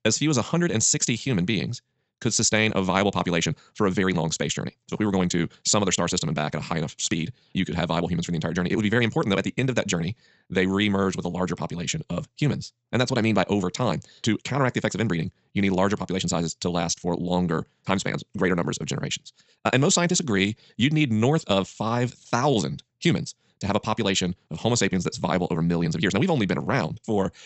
as few as 160 human beings could sustain a viable population for a very long space journey so, if we were going to some other star system and back at a high enough speed, you could have viable humans for the entire journey. It would be very important, though, at the end of that journey, they re with a larger population of humans. And that's what I mean by over time. To counteract the effects of inbreeding, you need larger population sizes to last for longer time spans, greater numbers of generations. Uh, and most scientists agree you'd need north of 5000 humans to have a population of homo sapiens that's viable over millions of years now we've only been around for